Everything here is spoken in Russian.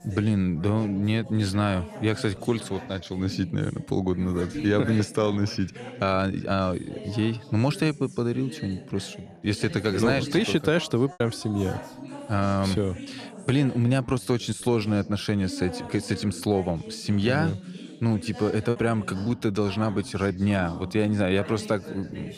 Блин, да нет, не знаю. Я, кстати, кольца вот начал носить, наверное, полгода назад. Я бы не стал носить. А, а ей? Ну, может, я ей подарил чего-нибудь просто, чтобы... Если ты как знаешь... Но ты сколько... считаешь, что вы прям семья? А, Все. Блин, у меня просто очень сложное отношение с, эти... с этим словом. Семья... Mm-hmm. Ну, типа, это прям как будто должна быть родня. Вот я не знаю, я просто так.